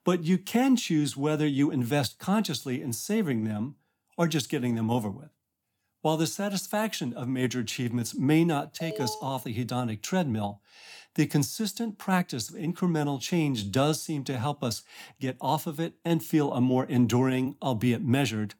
But you can choose whether you invest consciously in saving them or just getting them over with. While the satisfaction of major achievements may not take us off the hedonic treadmill, the consistent practice of incremental change does seem to help us get off of it and feel a more enduring, albeit measured,